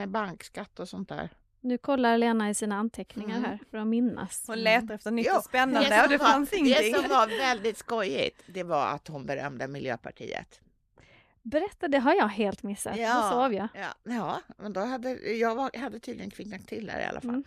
bankskatt och sånt där. Nu kollar Lena i sina anteckningar mm. här för att minnas. Hon letar efter nytt och spännande och det, det var, fanns ingenting. Det som var väldigt skojigt, det var att hon berömde Miljöpartiet. Berätta, det har jag helt missat. Ja, jag. Ja, men ja, då hade jag var, hade tydligen kvicknat till där i alla fall. Mm.